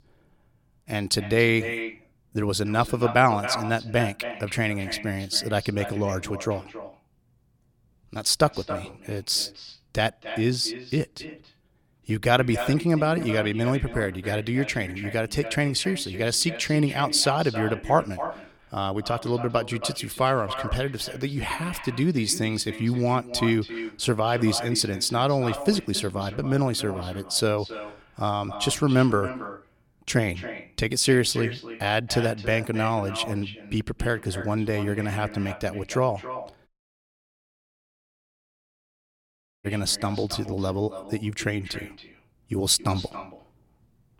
And today, there was enough of a balance in that bank of training and experience that I could make a large withdrawal. Not stuck with me. It's that is it. You've got to be thinking about it. You got to be mentally prepared. You got to do your training. You got to take training seriously. You got to seek training outside of your department. Uh, we talked a little bit about jiu-jitsu, firearms, competitive. That you have to do these things if you want to survive these incidents, not only physically survive, but mentally survive it. so um, just remember, train, take it seriously, add to that bank of knowledge, and be prepared because one day you're going to have to make that withdrawal. you're going to stumble to the level that you've trained to. you will stumble.